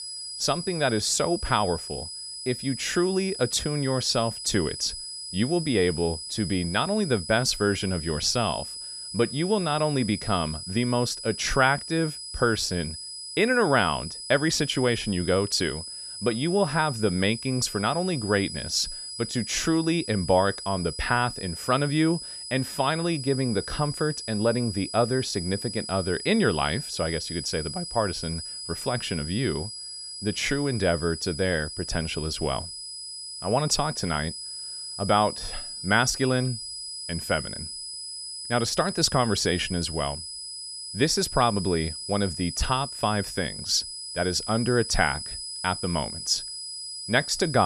Something that is so powerful, if you truly attune yourself to it, you will be able to be not only the best version of yourself, but you will not only become the most attractive person in and around every situation you go to. But you will have the makings for not only greatness, but to truly embark on the path in front of you and finally giving the comfort and letting the other significant other in your life, so I guess you could say the bipartisan reflection of you, the true endeavor to their potential as well. I wanna to talk tonight about masculine and feminine. Now, to start this conversation as well, this is probably one of the top five things that is under attack at the moment next to